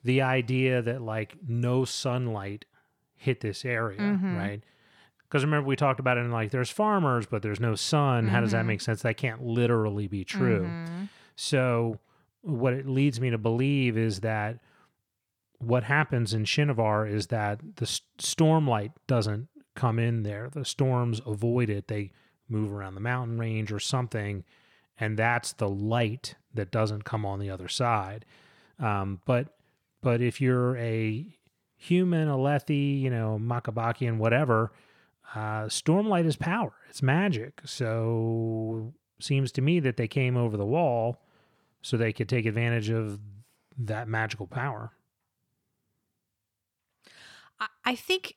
the idea that like no sunlight. Hit this area, mm-hmm. right? Because remember, we talked about it in like, there's farmers, but there's no sun. Mm-hmm. How does that make sense? That can't literally be true. Mm-hmm. So, what it leads me to believe is that what happens in Shinovar is that the st- storm light doesn't come in there. The storms avoid it, they move around the mountain range or something. And that's the light that doesn't come on the other side. Um, but, but if you're a Human Alethi, you know Makabaki and whatever. Uh, stormlight is power; it's magic. So, seems to me that they came over the wall so they could take advantage of that magical power. I think.